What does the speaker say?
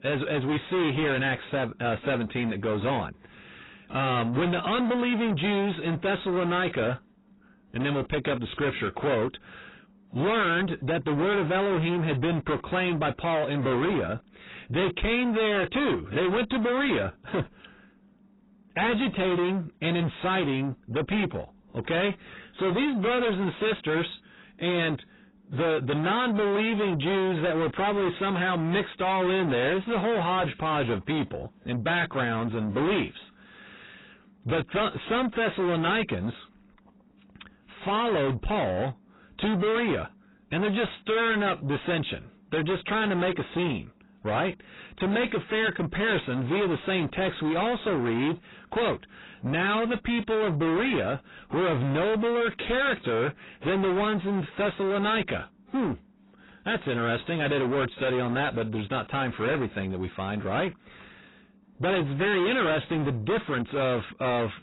as, as we see here in Acts 17 that goes on. Um, when the unbelieving Jews in Thessalonica, and then we'll pick up the scripture quote, learned that the word of Elohim had been proclaimed by Paul in Berea, they came there too. They went to Berea, agitating and inciting the people. Okay? So these brothers and sisters and the, the non-believing Jews that were probably somehow mixed all in there, this is a whole hodgepodge of people and backgrounds and beliefs. But th- some Thessalonians followed Paul to Berea, and they're just stirring up dissension. They're just trying to make a scene, right? To make a fair comparison via the same text, we also read, quote, now the people of berea were of nobler character than the ones in thessalonica. hmm that's interesting i did a word study on that but there's not time for everything that we find right but it's very interesting the difference of of